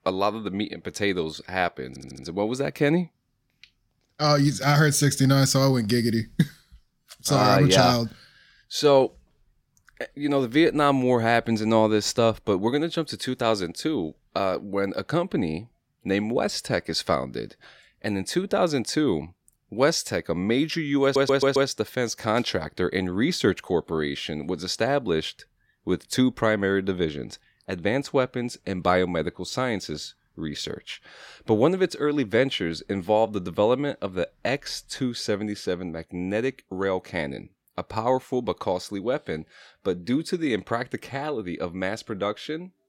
a lot of the meat and potatoes happens. What was that, Kenny? Oh, I heard 69, so I went giggity. Sorry, uh, I'm a yeah. child. So, you know, the Vietnam War happens and all this stuff, but we're going to jump to 2002 uh, when a company named West Tech is founded. And in 2002, West Tech, a major U.S. defense contractor and research corporation, was established with two primary divisions: advanced weapons and biomedical sciences. Research. But one of its early ventures involved the development of the X 277 magnetic rail cannon, a powerful but costly weapon. But due to the impracticality of mass production,